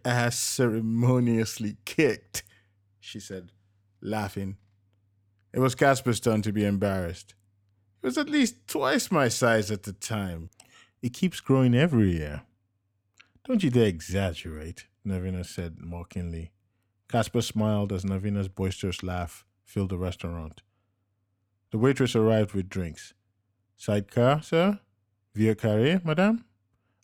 ass ceremoniously kicked, she said, laughing. It was Casper's turn to be embarrassed. He was at least twice my size at the time. It keeps growing every year. Don't you dare exaggerate, Navina said mockingly. Casper smiled as Navina's boisterous laugh filled the restaurant. The waitress arrived with drinks. Side car, sir? Via curry, madame?